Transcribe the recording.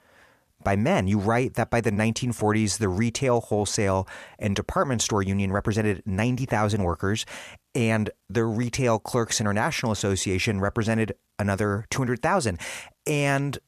by men. You write that by the 1940s, the retail, wholesale, and department store union represented 90,000 workers, and the Retail Clerks International Association represented another 200,000. And